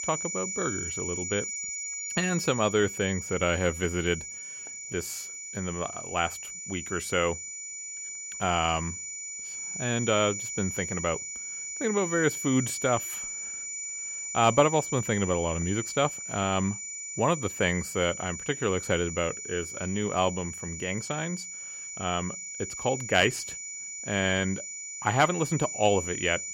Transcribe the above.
talk about burgers a little bit and some other things that I have visited this in the last week or so. Um, and I've uh, just been thinking about. Thinking about various food stuff, uh, but I've also been thinking about a lot of music stuff. Um, one of the things that I'm particularly excited about is a new album from Gang Signs. Um, it's called Geist, and I haven't listened to all of it yet.